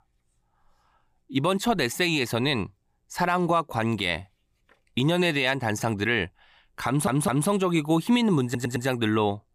이번 첫 에세이에서는 사랑과 관계, 인연에 대한 단상들을 감성적이고 힘있는 문장들로